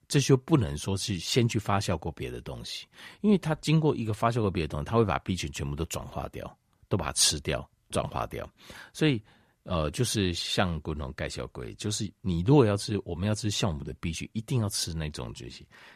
这就不能说是先去发酵过别的东西，因为它经过一个发酵过别的东西，它会把 B 群全部都转化掉，都把它吃掉，转化掉。所以，呃，就是像骨农盖小龟，就是你如果要吃，我们要吃项目的 B 群，一定要吃那种东西